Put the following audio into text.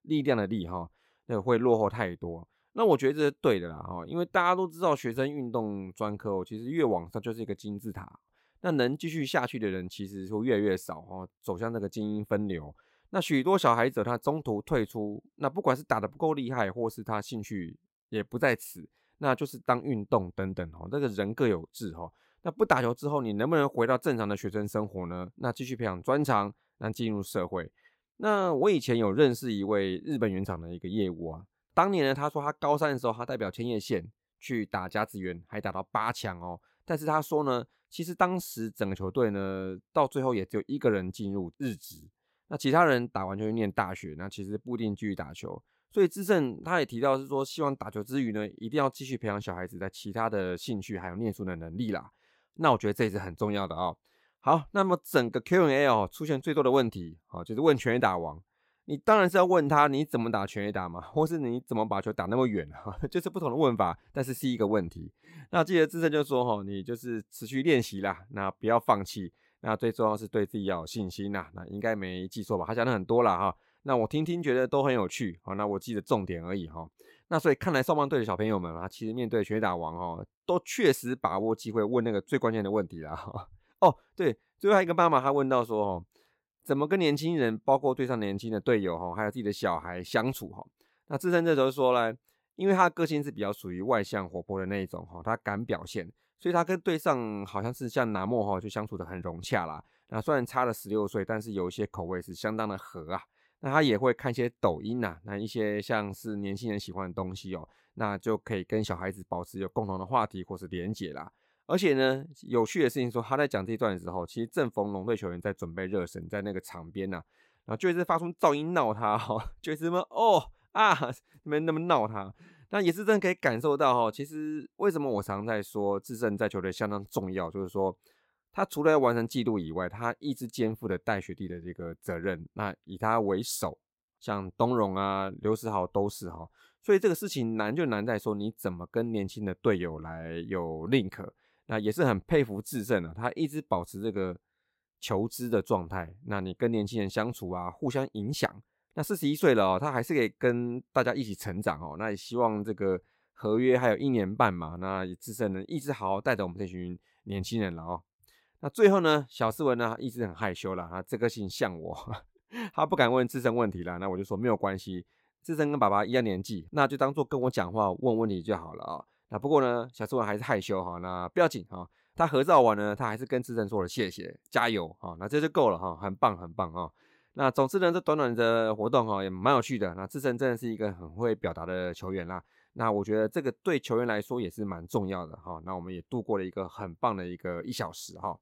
力量的力哈，那个会落后太多。那我觉得这是对的啦哈，因为大家都知道学生运动专科，其实越往上就是一个金字塔，那能继续下去的人其实就越来越少哈，走向那个精英分流。那许多小孩子他中途退出，那不管是打的不够厉害，或是他兴趣也不在此。那就是当运动等等哦，那个人各有志哈。那不打球之后，你能不能回到正常的学生生活呢？那继续培养专长，那进入社会。那我以前有认识一位日本原厂的一个业务啊，当年呢，他说他高三的时候，他代表千叶县去打甲子源还打到八强哦。但是他说呢，其实当时整个球队呢，到最后也只有一个人进入日职，那其他人打完就去念大学，那其实不一定继续打球。所以智胜他也提到是说，希望打球之余呢，一定要继续培养小孩子在其他的兴趣还有念书的能力啦。那我觉得这也是很重要的啊、哦。好，那么整个 Q&A 哦，出现最多的问题啊、哦，就是问全垒打王，你当然是要问他你怎么打全垒打嘛，或是你怎么把球打那么远、哦、就是不同的问法，但是是一个问题。那记得智胜就说哈、哦，你就是持续练习啦，那不要放弃，那最重要是对自己要有信心啦。那应该没记错吧？他讲的很多了哈。那我听听，觉得都很有趣，好，那我记得重点而已哈。那所以看来少方队的小朋友们啊，其实面对学打王哦，都确实把握机会问那个最关键的问题啦。哦，对，最后还有一个妈妈，她问到说哦，怎么跟年轻人，包括对上年轻的队友哈，还有自己的小孩相处哈？那志胜这时候说咧，因为他个性是比较属于外向活泼的那一种哈，他敢表现，所以他跟对上好像是像南莫哈就相处的很融洽啦。那虽然差了十六岁，但是有一些口味是相当的合啊。那他也会看一些抖音呐、啊，那一些像是年轻人喜欢的东西哦，那就可以跟小孩子保持有共同的话题或是连结啦。而且呢，有趣的事情说他在讲这一段的时候，其实正逢龙队球员在准备热身，在那个场边呐、啊，然后就一直发出噪音闹他哈、哦，就是什么哦啊，没那么闹他，那也是真的可以感受到哈、哦。其实为什么我常在说自胜在球队相当重要，就是说。他除了要完成季度以外，他一直肩负的带学弟的这个责任。那以他为首，像东荣啊、刘世豪都是哈。所以这个事情难就难在说，你怎么跟年轻的队友来有 link？那也是很佩服智胜啊，他一直保持这个求知的状态。那你跟年轻人相处啊，互相影响。那四十一岁了哦，他还是可以跟大家一起成长哦。那也希望这个合约还有一年半嘛，那智胜能一直好好带着我们这群年轻人了哦。那最后呢，小诗文呢一直很害羞啦，他、啊、这个姓像我呵呵，他不敢问智深问题啦，那我就说没有关系，智深跟爸爸一样年纪，那就当作跟我讲话问问题就好了啊、哦。那不过呢，小诗文还是害羞哈，那不要紧哈。他合照完呢，他还是跟智深说了谢谢，加油啊。那这就够了哈，很棒很棒啊。那总之呢，这短短的活动哈也蛮有趣的。那智深真的是一个很会表达的球员啦。那我觉得这个对球员来说也是蛮重要的哈。那我们也度过了一个很棒的一个一小时哈。